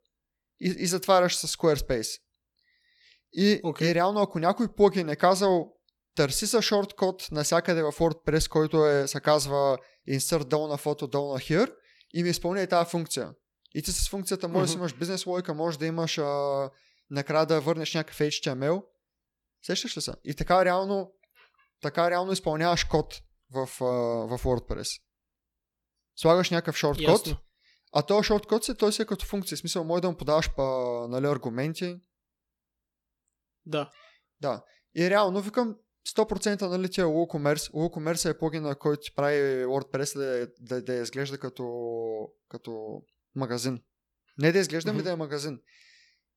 И, и затваряш с Squarespace. И, okay. е, реално, ако някой плъгин е казал, търси са шорт код насякъде в WordPress, който е, се казва, Insert Down на Photo Down Here, и ми изпълня и тази функция. И ти с функцията можеш uh-huh. да, може да имаш бизнес лойка, можеш да имаш накрая да върнеш някакъв HTML. Сещаш ли се? И така, реално, така, реално изпълняваш код в, а, в WordPress. Слагаш някакъв шорт yes. код, а този шорт се, той се е като функция, в смисъл, може да подаваш па, нали, аргументи. Да. Да. И реално викам 100% нали WooCommerce. WooCommerce е плагина, който ти прави WordPress да, да, да изглежда като, като, магазин. Не да изглежда, но uh-huh. да е магазин.